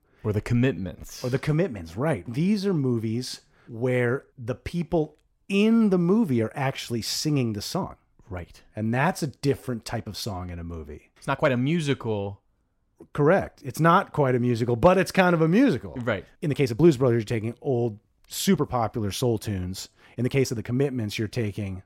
Or The Commitments. Or The Commitments, right. These are movies where the people in the movie are actually singing the song. Right. And that's a different type of song in a movie. It's not quite a musical. Correct. It's not quite a musical, but it's kind of a musical. Right. In the case of Blues Brothers, you're taking old, super popular soul tunes. In the case of the commitments, you're taking.